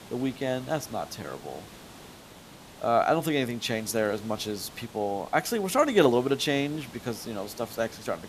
the weekend. That's not terrible. Uh, I don't think anything changed there as much as people. Actually, we're starting to get a little bit of change because you know stuff is actually starting